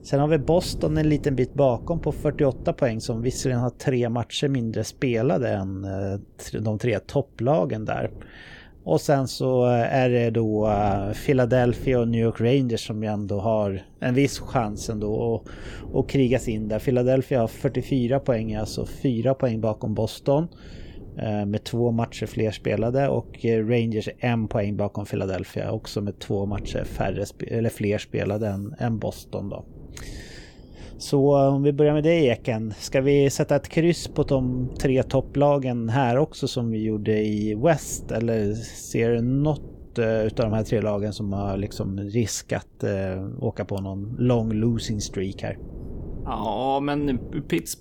Sen har vi Boston en liten bit bakom på 48 poäng som visserligen har tre matcher mindre spelade än de tre topplagen där. Och sen så är det då Philadelphia och New York Rangers som ju ändå har en viss chans ändå att krigas in där. Philadelphia har 44 poäng, alltså 4 poäng bakom Boston. Med två matcher fler spelade och Rangers en poäng bakom Philadelphia också med två matcher färre eller fler spelade än, än Boston. då Så om vi börjar med dig Eken, ska vi sätta ett kryss på de tre topplagen här också som vi gjorde i West? Eller ser du något uh, av de här tre lagen som har liksom risk att uh, åka på någon lång losing streak här? Ja, men